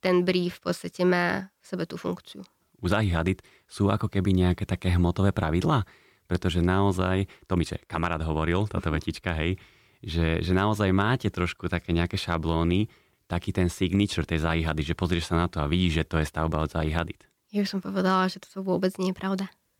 ten brief v podstate má v sebe tú funkciu. U Zahihadit sú ako keby nejaké také hmotové pravidlá. Pretože naozaj, to mi čo je, kamarát hovoril, táto vetička, hej že, že naozaj máte trošku také nejaké šablóny, taký ten signature tej zaihady, že pozrieš sa na to a vidíš, že to je stavba od zaihady. Ja už som povedala, že to vôbec nie je pravda.